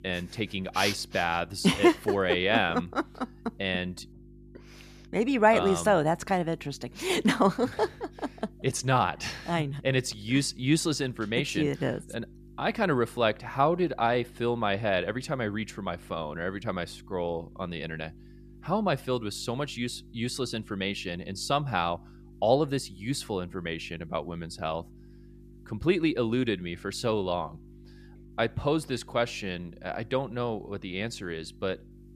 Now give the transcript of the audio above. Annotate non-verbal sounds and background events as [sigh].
and taking ice baths [laughs] at 4 a.m. And maybe rightly um, so. That's kind of interesting. No, [laughs] it's not. I know. And it's use, useless information. It's, it is. And, I kind of reflect, how did I fill my head every time I reach for my phone or every time I scroll on the internet? How am I filled with so much use, useless information, and somehow all of this useful information about women 's health completely eluded me for so long? I posed this question i don 't know what the answer is, but